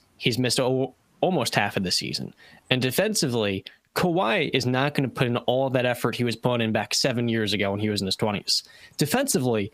He's missed almost half of the season. And defensively, Kawhi is not going to put in all that effort he was putting in back seven years ago when he was in his twenties. Defensively,